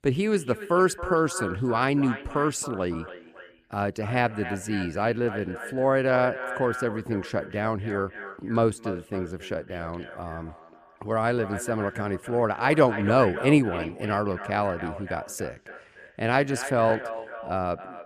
But he was the first person who I knew personally uh, to have the disease. I live in Florida. Of course, everything shut down here. Most of the things have shut down. Um, where I live in Seminole County, Florida, I don't know anyone in our locality who got sick. And I just felt